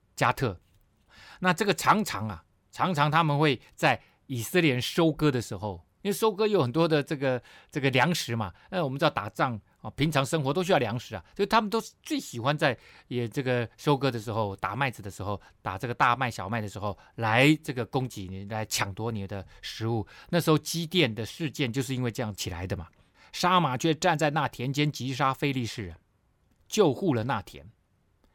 加特。那这个常常啊，常常他们会在以色列人收割的时候。因为收割有很多的这个这个粮食嘛，那、呃、我们知道打仗啊，平常生活都需要粮食啊，所以他们都是最喜欢在也这个收割的时候打麦子的时候打这个大麦小麦的时候来这个供给你来抢夺你的食物。那时候机电的事件就是因为这样起来的嘛。杀马却站在那田间击杀非利士救护了那田